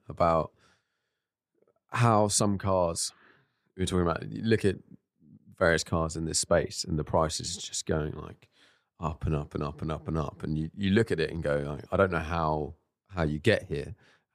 about how some cars we were talking about. Look at. Various cars in this space, and the price is just going like up and up and up and up and up. And, up. and you, you look at it and go, like, I don't know how how you get here.